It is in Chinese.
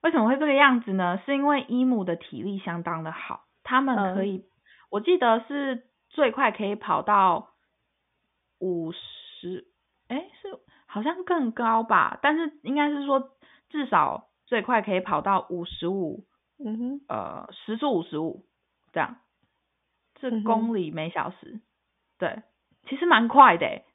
。为什么会这个样子呢？是因为伊姆的体力相当的好，他们可以、嗯，我记得是最快可以跑到五十，哎，是好像更高吧？但是应该是说至少最快可以跑到五十五，嗯呃，时速五十五。这样，是公里每小时，嗯、对，其实蛮快的